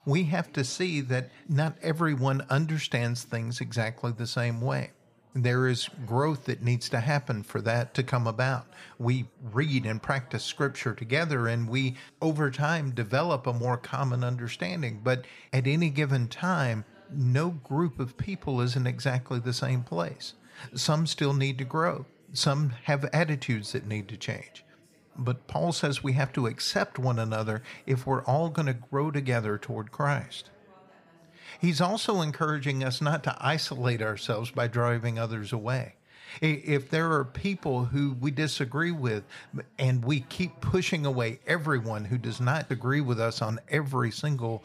We have to see that not everyone understands things exactly the same way. There is growth that needs to happen for that to come about. We read and practice Scripture together, and we, over time, develop a more common understanding. But at any given time, no group of people is in exactly the same place. Some still need to grow, some have attitudes that need to change. But Paul says we have to accept one another if we're all going to grow together toward Christ. He's also encouraging us not to isolate ourselves by driving others away. If there are people who we disagree with and we keep pushing away everyone who does not agree with us on every single